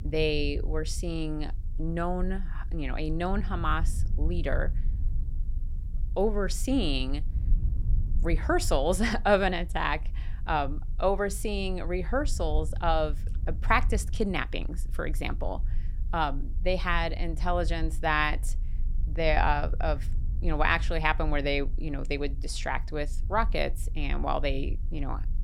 They were seeing known, you know, a known Hamas leader overseeing rehearsals of an attack, um, overseeing rehearsals of uh, practiced kidnappings, for example. Um, they had intelligence that the uh, of you know what actually happened where they you know they would distract with rockets and while they you know